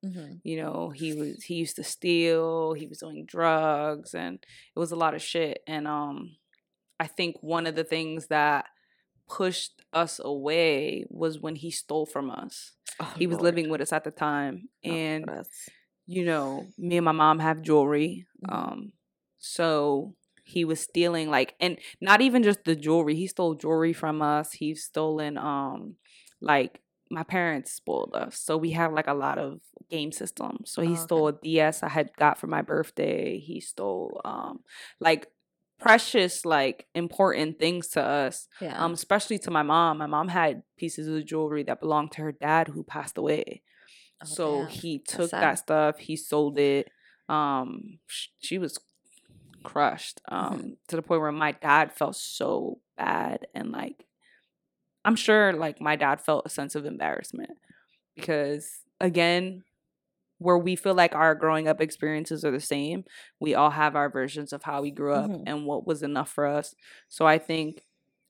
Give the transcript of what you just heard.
you know, he was—he used to steal. He was doing drugs, and it was a lot of shit. And um, I think one of the things that pushed us away was when he stole from us. Oh, he was Lord. living with us at the time, oh, and God. you know, me and my mom have jewelry. Um, mm-hmm. so he was stealing, like, and not even just the jewelry. He stole jewelry from us. He's stolen, um, like my parents spoiled us so we have like a lot of game systems so okay. he stole a ds i had got for my birthday he stole um like precious like important things to us yeah. um especially to my mom my mom had pieces of jewelry that belonged to her dad who passed away oh, so damn. he took that stuff he sold it um sh- she was crushed um mm-hmm. to the point where my dad felt so bad and like i'm sure like my dad felt a sense of embarrassment because again where we feel like our growing up experiences are the same we all have our versions of how we grew up mm-hmm. and what was enough for us so i think